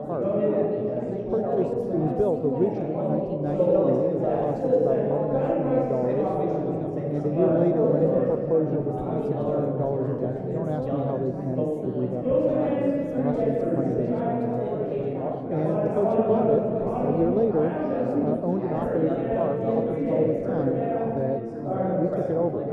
Park. It was purchased, it was built originally in 1993 at a cost of about $11.5 million, and a year later went into foreclosure with $26 million in debt. Don't ask me how they managed to do that, but somehow there must have been some funny business going on. And the folks who bought it, a year later, uh, owned and operated the park up until the time that uh, we took it over,